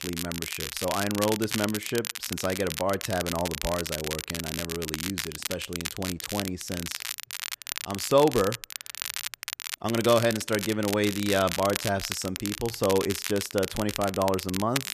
membership. So I enrolled this membership since I get a bar tab in all the bars I work in. I never really use it, especially in 2020 since I'm sober. I'm gonna go ahead and start giving away the uh, bar tabs to some people. So it's just uh, $25 a month.